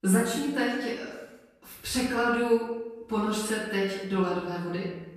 Začni teď v překladu ponořce teď do ledové vody.